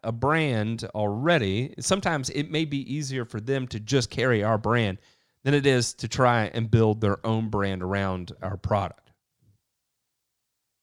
a brand already sometimes it may be easier for them to just carry our brand than it is to try and build their own brand around our product